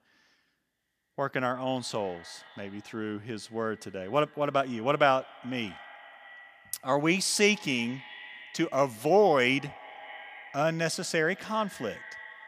work in our own souls, maybe through his word today. What, what about you? What about me? Are we seeking to avoid unnecessary conflict?